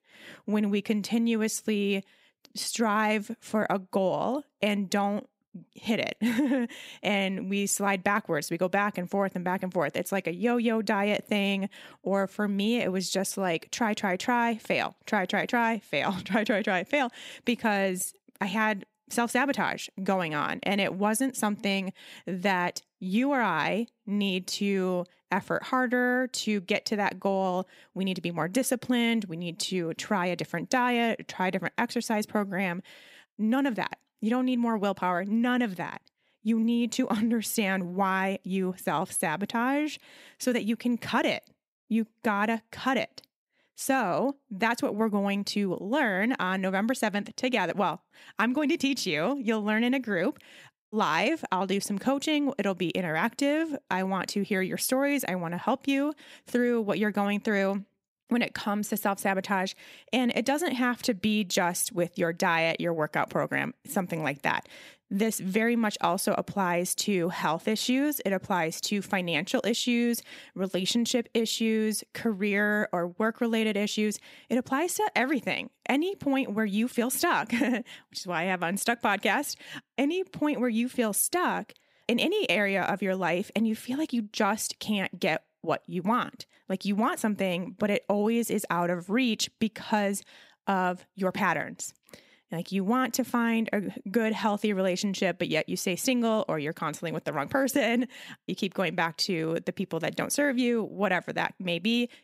when we continuously strive for a goal and don't. Hit it and we slide backwards. We go back and forth and back and forth. It's like a yo yo diet thing. Or for me, it was just like try, try, try, fail, try, try, try, fail, try, try, try, fail because I had self sabotage going on and it wasn't something that you or I need to effort harder to get to that goal. We need to be more disciplined. We need to try a different diet, try a different exercise program. None of that. You don't need more willpower, none of that. You need to understand why you self sabotage so that you can cut it. You gotta cut it. So that's what we're going to learn on November 7th together. Well, I'm going to teach you. You'll learn in a group live. I'll do some coaching, it'll be interactive. I want to hear your stories, I want to help you through what you're going through. When it comes to self sabotage, and it doesn't have to be just with your diet, your workout program, something like that. This very much also applies to health issues. It applies to financial issues, relationship issues, career or work related issues. It applies to everything. Any point where you feel stuck, which is why I have Unstuck Podcast, any point where you feel stuck in any area of your life and you feel like you just can't get what you want. Like you want something, but it always is out of reach because of your patterns. Like you want to find a good, healthy relationship, but yet you stay single or you're constantly with the wrong person. You keep going back to the people that don't serve you, whatever that may be.